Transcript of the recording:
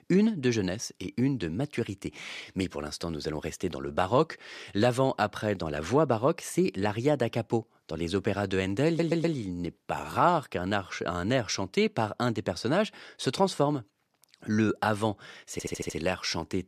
une de jeunesse et une de maturité. Mais pour l'instant, nous allons rester dans le baroque. L'avant-après dans la voix baroque, c'est l'aria d'acapo dans les opéras de Händel, il n'est pas rare qu'un air chanté par un des personnages se transforme. Le avant, c'est l'air chanté